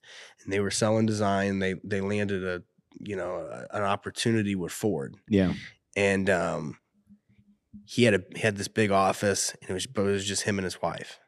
and they were selling design. They they landed a you know a, an opportunity with Ford. Yeah. And um, he had a he had this big office, and it was but it was just him and his wife.